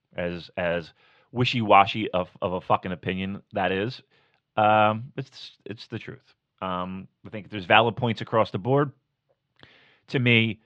as as wishy-washy of, of a fucking opinion that is um, it's it's the truth. Um, I think there's valid points across the board. To me,